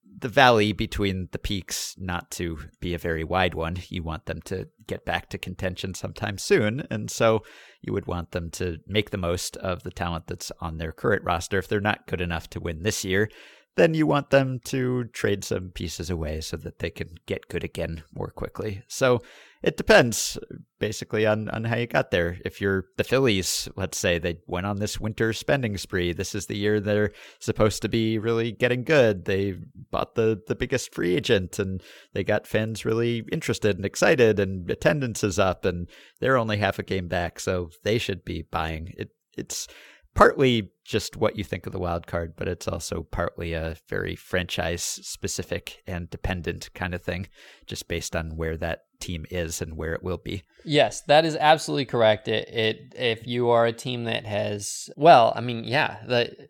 the valley between the peaks not to be a very wide one. You want them to get back to contention sometime soon. And so you would want them to make the most of the talent that's on their current roster if they're not good enough to win this year then you want them to trade some pieces away so that they can get good again more quickly. So it depends basically on, on how you got there. If you're the Phillies, let's say they went on this winter spending spree. This is the year they're supposed to be really getting good. They bought the the biggest free agent and they got fans really interested and excited and attendance is up and they're only half a game back, so they should be buying it it's partly just what you think of the wild card but it's also partly a very franchise specific and dependent kind of thing just based on where that team is and where it will be. Yes, that is absolutely correct. It, it if you are a team that has well, I mean, yeah,